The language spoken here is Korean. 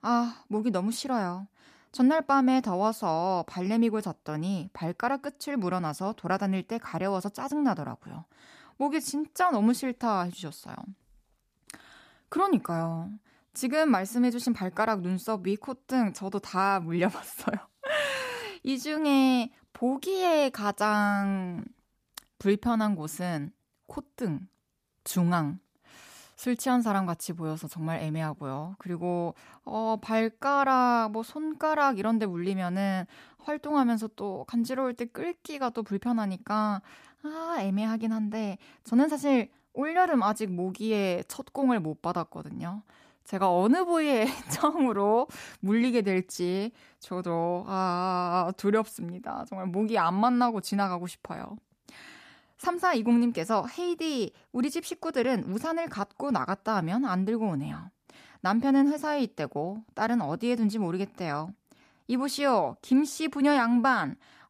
아, 모기 너무 싫어요. 전날 밤에 더워서 발레미고 잤더니 발가락 끝을 물어놔서 돌아다닐 때 가려워서 짜증나더라고요. 목이 진짜 너무 싫다 해주셨어요. 그러니까요. 지금 말씀해주신 발가락, 눈썹, 위, 콧등 저도 다 물려봤어요. 이 중에 보기에 가장 불편한 곳은 콧등, 중앙. 술취한 사람 같이 보여서 정말 애매하고요. 그리고, 어, 발가락, 뭐, 손가락 이런데 물리면은 활동하면서 또 간지러울 때 끓기가 또 불편하니까, 아, 애매하긴 한데, 저는 사실 올여름 아직 모기에 첫 공을 못 받았거든요. 제가 어느 부위에 처음으로 물리게 될지 저도, 아, 두렵습니다. 정말 모기 안 만나고 지나가고 싶어요. 삼사이공님께서 "헤이디, 우리 집 식구들은 우산을 갖고 나갔다 하면 안 들고 오네요. 남편은 회사에 있대고, 딸은 어디에든지 모르겠대요. 이보시오, 김씨 부녀 양반.